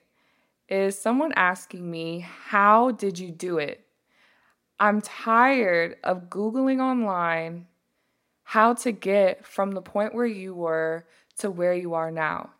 is someone asking me, How did you do it? I'm tired of Googling online how to get from the point where you were to where you are now.